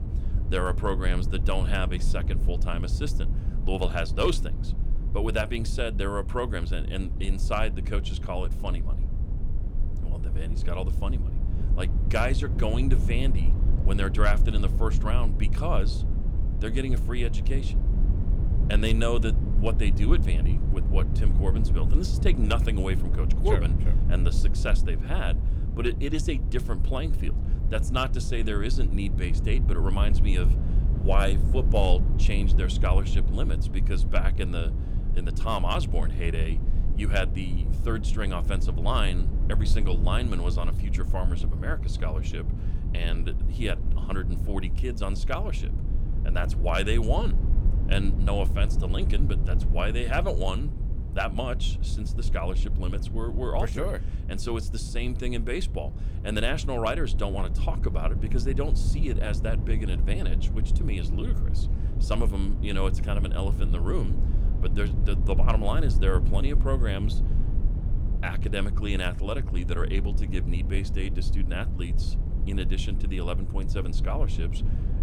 There are programs that don't have a second full time assistant. Louisville has those things. But with that being said, there are programs, and, and inside the coaches call it funny money. Well, the Vandy's got all the funny money. Like, guys are going to Vandy when they're drafted in the first round because they're getting a free education. And they know that what they do at Vandy with what Tim Corbin's built, and this is taking nothing away from Coach Corbin sure, sure. and the success they've had, but it, it is a different playing field. That's not to say there isn't need based aid, but it reminds me of why football changed their scholarship limits. Because back in the, in the Tom Osborne heyday, you had the third string offensive line, every single lineman was on a Future Farmers of America scholarship, and he had 140 kids on scholarship, and that's why they won. And no offense to Lincoln, but that's why they haven't won that much since the scholarship limits were altered. Sure. And so it's the same thing in baseball. And the national writers don't want to talk about it because they don't see it as that big an advantage, which to me is ludicrous. Some of them, you know, it's kind of an elephant in the room, but there's, the, the bottom line is there are plenty of programs academically and athletically that are able to give need based aid to student athletes in addition to the 11.7 scholarships.